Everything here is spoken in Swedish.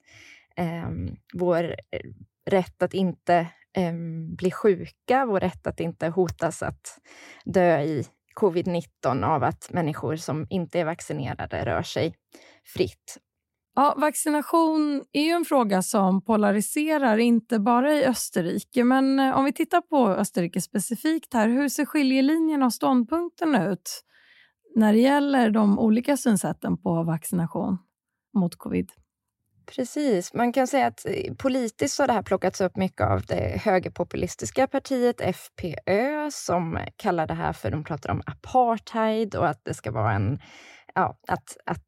eh, vår rätt att inte eh, bli sjuka, vår rätt att inte hotas att dö i covid-19 av att människor som inte är vaccinerade rör sig fritt Ja, Vaccination är ju en fråga som polariserar inte bara i Österrike. Men om vi tittar på Österrike specifikt här, hur ser skiljelinjen och ståndpunkten ut när det gäller de olika synsätten på vaccination mot covid? Precis. Man kan säga att politiskt så har det här plockats upp mycket av det högerpopulistiska partiet FPÖ som kallar det här för, de pratar om apartheid och att det ska vara en Ja, att,